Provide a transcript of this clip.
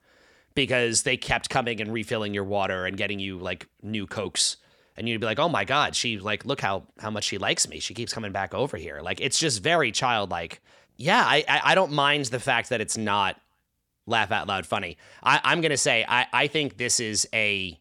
because they kept coming and refilling your water and getting you like new cokes and you'd be like oh my god she like look how how much she likes me she keeps coming back over here like it's just very childlike yeah i I, I don't mind the fact that it's not Laugh out loud, funny. I, I'm going to say I, I think this is a